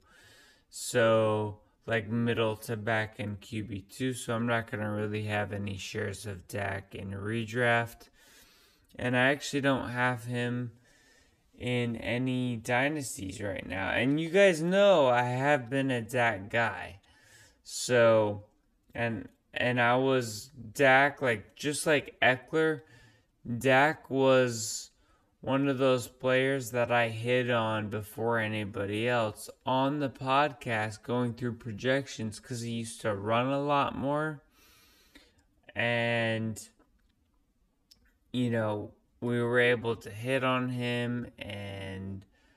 So like middle to back end QB two. So I'm not gonna really have any shares of Dak in a redraft. And I actually don't have him in any dynasties right now. And you guys know I have been a Dak guy. So and and I was Dak like just like Eckler. Dak was one of those players that I hit on before anybody else on the podcast, going through projections because he used to run a lot more, and you know we were able to hit on him. And